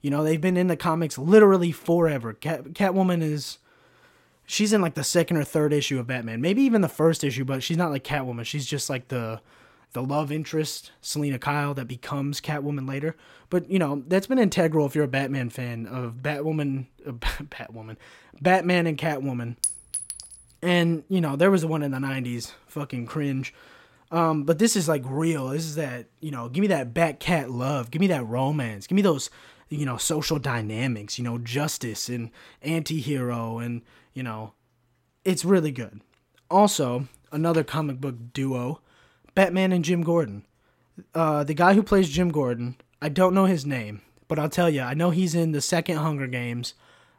You know, they've been in the comics literally forever. Cat- Catwoman is. She's in like the second or third issue of Batman. Maybe even the first issue, but she's not like Catwoman. She's just like the. The love interest, Selena Kyle, that becomes Catwoman later. But, you know, that's been integral if you're a Batman fan of Batwoman. Batwoman. Batman and Catwoman. And, you know, there was the one in the 90s. Fucking cringe. Um, but this is, like, real. This is that, you know, give me that Batcat love. Give me that romance. Give me those, you know, social dynamics, you know, justice and anti hero. And, you know, it's really good. Also, another comic book duo. Batman and Jim Gordon uh the guy who plays Jim Gordon, I don't know his name, but I'll tell you I know he's in the second Hunger Games